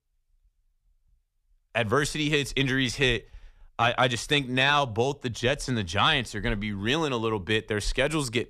Adversity hits, injuries hit. I, I just think now both the Jets and the Giants are going to be reeling a little bit. Their schedules get